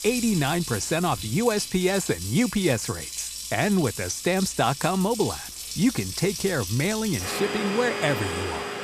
89% off USPS and UPS rates. And with the Stamps.com mobile app, you can take care of mailing and shipping wherever you are.